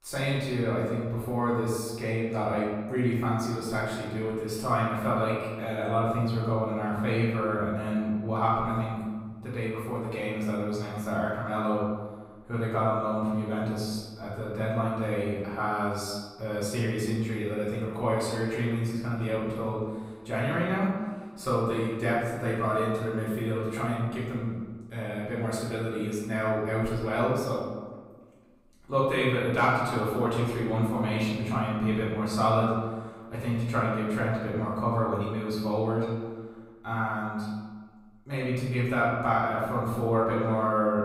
saying to you, I think, before this game, that I really fancied us to actually do it this time. It felt like uh, a lot of things were going in our favour. And then what happened, I think, the day before the game is that it was announced that Arthur Mello. Who they got on loan from Juventus at the deadline day has a serious injury that I think requires surgery. It means he's going to be out until January now. So the depth that they brought into their midfield to try and give them a bit more stability is now out as well. So look, they've adapted to a 4-2-3-1 formation to try and be a bit more solid. I think to try and give Trent a bit more cover when he moves forward, and. Maybe to give that back, uh, front four a bit more